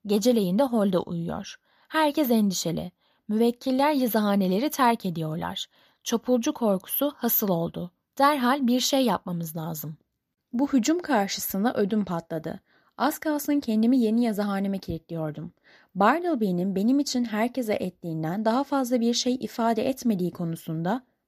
geceleyin de holde uyuyor. Herkes endişeli. Müvekkiller yazıhaneleri terk ediyorlar. Çapulcu korkusu hasıl oldu. Derhal bir şey yapmamız lazım. Bu hücum karşısında ödüm patladı. Az kalsın kendimi yeni yazıhaneme kilitliyordum. Bardo benim için herkese ettiğinden daha fazla bir şey ifade etmediği konusunda